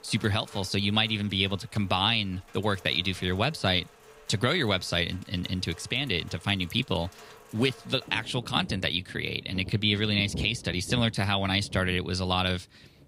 super helpful so you might even be able to combine the work that you do for your website to grow your website and, and, and to expand it and to find new people with the actual content that you create and it could be a really nice case study similar to how when I started it was a lot of you